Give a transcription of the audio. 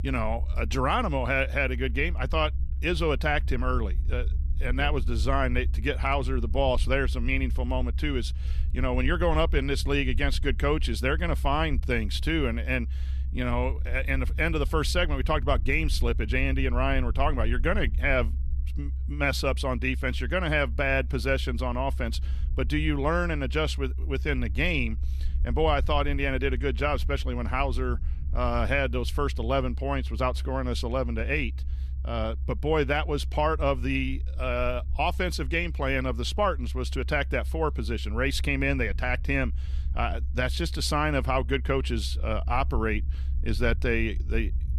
you know, Geronimo had had a good game. I thought Izzo attacked him early, uh, and that was designed to get Hauser the ball. So there's a meaningful moment too. Is you know when you're going up in this league against good coaches, they're going to find things too. And and you know, in the end of the first segment, we talked about game slippage. Andy and Ryan were talking about you're going to have mess ups on defense. You're going to have bad possessions on offense. But do you learn and adjust with, within the game? And boy, I thought Indiana did a good job, especially when Hauser uh, had those first eleven points, was outscoring us eleven to eight. Uh, but boy that was part of the uh, offensive game plan of the spartans was to attack that four position race came in they attacked him uh, that's just a sign of how good coaches uh, operate is that they they